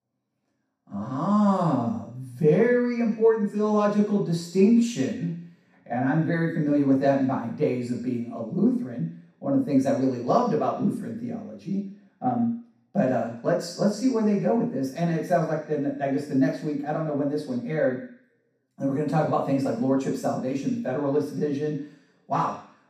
Ah, very important theological distinction, and I'm very familiar with that in my days of being a Lutheran, one of the things I really loved about Lutheran theology. Um, but, uh, let's, let's see where they go with this. And it sounds like then I guess the next week, I don't know when this one aired and we're going to talk about things like Lordship Salvation, the Federalist Vision. Wow.